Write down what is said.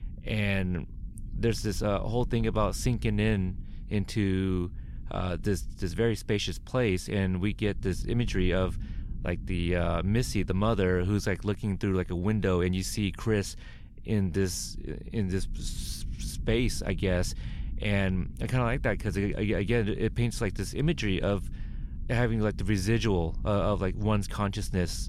and there's this uh, whole thing about sinking in into uh this this very spacious place and we get this imagery of like the uh missy the mother who's like looking through like a window and you see chris in this in this space i guess and i kind of like that cuz again it paints like this imagery of having like the residual of like one's consciousness